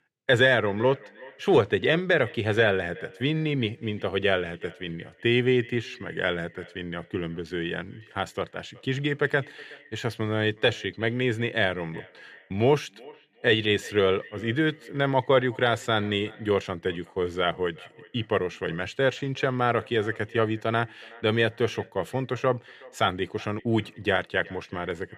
ez elromlott, és volt egy ember, akihez el lehetett vinni, mint ahogy el lehetett vinni a tévét is, meg el lehetett vinni a különböző ilyen háztartási kisgépeket, és azt mondom, hogy tessék megnézni, elromlott. Most egyrésztről az időt nem akarjuk rászánni, gyorsan tegyük hozzá, hogy iparos vagy mester sincsen már, aki ezeket javítaná, de ami ettől sokkal fontosabb, szándékosan úgy gyártják most már